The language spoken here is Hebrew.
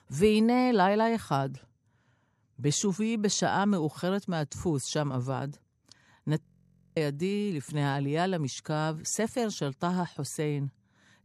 והנה לילה אחד בשובי בשעה מאוחרת מהדפוס שם עבד. נטלתי לידי, לפני העלייה למשכב, ספר של טה חוסיין,